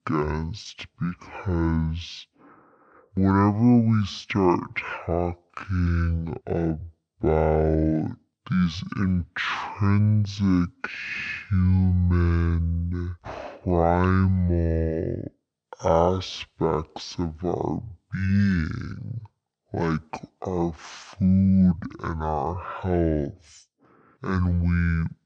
because whenever we start talking about these intrinsic human primal aspects of our being, like our food and our health, and we